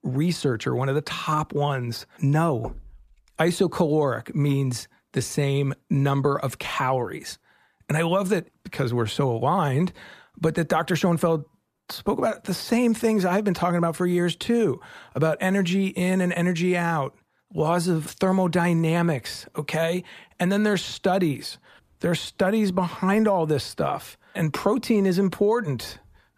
researcher, one of the top ones. No, isocaloric means the same number of calories. And I love that because we're so aligned, but that Dr. Schoenfeld spoke about the same things I've been talking about for years too about energy in and energy out, laws of thermodynamics, okay? And then there's studies. There's studies behind all this stuff. And protein is important.